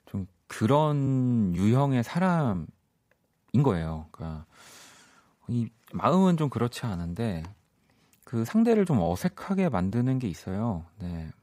좀 그런 유형의 사람인 거예요. 그니까 마음은 좀 그렇지 않은데. 그 상대를 좀 어색하게 만드는 게 있어요. 네.